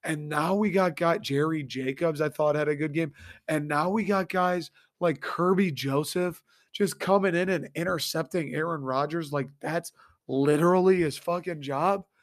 And now we got, got Jerry Jacobs, I thought had a good game. And now we got guys like Kirby Joseph just coming in and intercepting Aaron Rodgers. Like that's literally his fucking job.